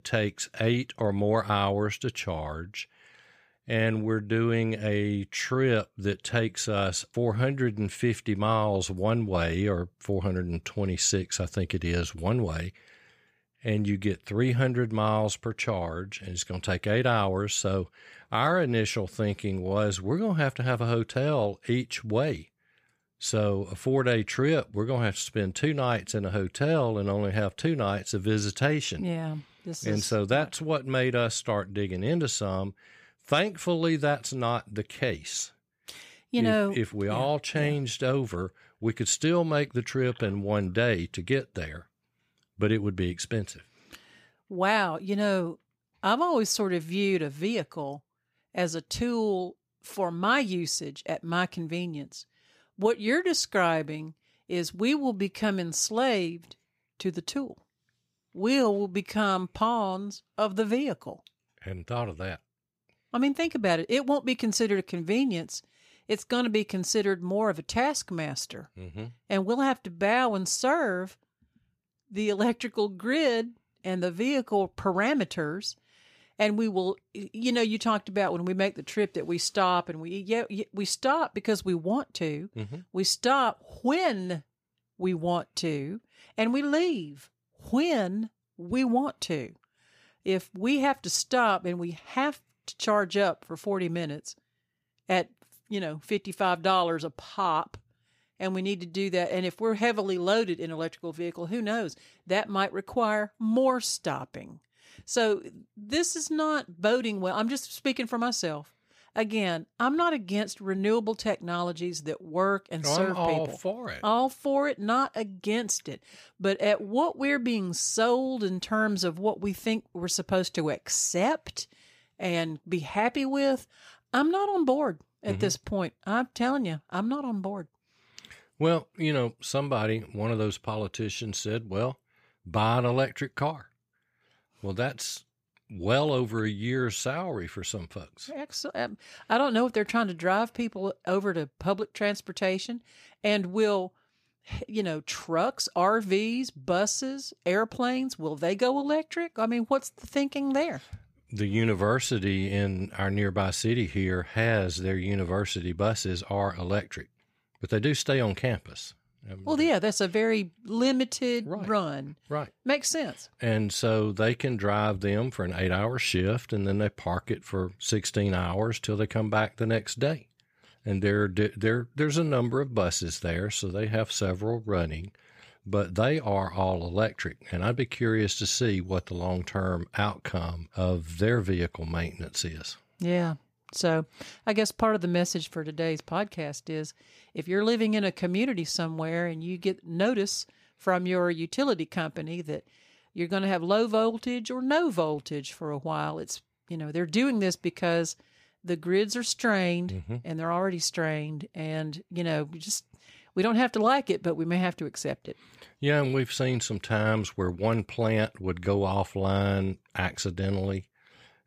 takes eight or more hours to charge. And we're doing a trip that takes us 450 miles one way or 426, I think it is one way. And you get 300 miles per charge and it's going to take eight hours. So our initial thinking was we're going to have to have a hotel each way. So a four day trip, we're going to have to spend two nights in a hotel and only have two nights of visitation. Yeah. And so smart. that's what made us start digging into some. Thankfully, that's not the case. You know, if, if we yeah, all changed yeah. over, we could still make the trip in one day to get there, but it would be expensive. Wow. You know, I've always sort of viewed a vehicle as a tool for my usage at my convenience. What you're describing is we will become enslaved to the tool, we will become pawns of the vehicle. Hadn't thought of that. I mean, think about it. It won't be considered a convenience; it's going to be considered more of a taskmaster, mm-hmm. and we'll have to bow and serve the electrical grid and the vehicle parameters. And we will, you know, you talked about when we make the trip that we stop, and we yeah, we stop because we want to. Mm-hmm. We stop when we want to, and we leave when we want to. If we have to stop, and we have to charge up for 40 minutes at you know fifty five dollars a pop and we need to do that and if we're heavily loaded in an electrical vehicle who knows that might require more stopping so this is not voting well I'm just speaking for myself. Again, I'm not against renewable technologies that work and so serve I'm all people. All for it. All for it, not against it. But at what we're being sold in terms of what we think we're supposed to accept and be happy with. I'm not on board at mm-hmm. this point. I'm telling you, I'm not on board. Well, you know, somebody, one of those politicians said, well, buy an electric car. Well, that's well over a year's salary for some folks. Excellent. I don't know if they're trying to drive people over to public transportation and will, you know, trucks, RVs, buses, airplanes, will they go electric? I mean, what's the thinking there? The university in our nearby city here has their university buses are electric, but they do stay on campus. Well, yeah, that's a very limited right. run. Right, makes sense. And so they can drive them for an eight-hour shift, and then they park it for sixteen hours till they come back the next day. And there, there's a number of buses there, so they have several running. But they are all electric, and I'd be curious to see what the long term outcome of their vehicle maintenance is. Yeah. So, I guess part of the message for today's podcast is if you're living in a community somewhere and you get notice from your utility company that you're going to have low voltage or no voltage for a while, it's, you know, they're doing this because the grids are strained mm-hmm. and they're already strained and you know we just we don't have to like it but we may have to accept it yeah and we've seen some times where one plant would go offline accidentally